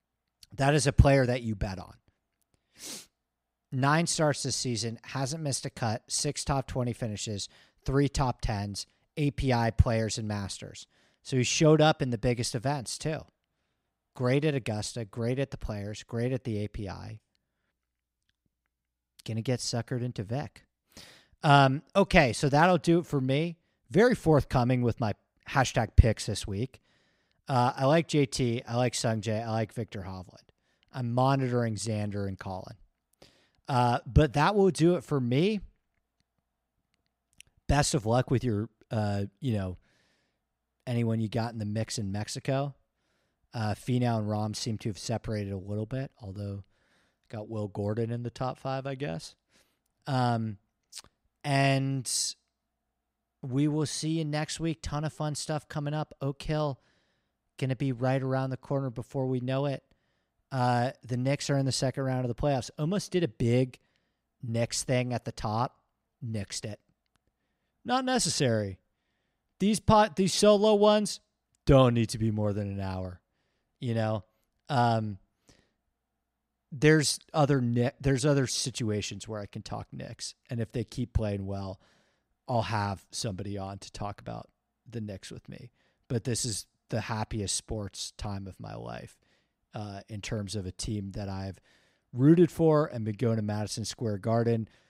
That is a player that you bet on. 9 starts this season hasn't missed a cut, 6 top 20 finishes, 3 top 10s. API players and masters so he showed up in the biggest events too great at Augusta great at the players great at the API gonna get suckered into Vic um, okay so that'll do it for me very forthcoming with my hashtag picks this week uh, I like JT I like sungjae I like Victor Hovland I'm monitoring Xander and Colin uh, but that will do it for me best of luck with your uh, you know, anyone you got in the mix in Mexico, uh, Fina and ROM seem to have separated a little bit, although got Will Gordon in the top five, I guess. Um, and we will see you next week. Ton of fun stuff coming up. Oak Hill going to be right around the corner before we know it. Uh, the Knicks are in the second round of the playoffs. Almost did a big next thing at the top. Next it not necessary. These pot these solo ones don't need to be more than an hour, you know. Um, there's other there's other situations where I can talk Knicks, and if they keep playing well, I'll have somebody on to talk about the Knicks with me. But this is the happiest sports time of my life, uh, in terms of a team that I've rooted for and been going to Madison Square Garden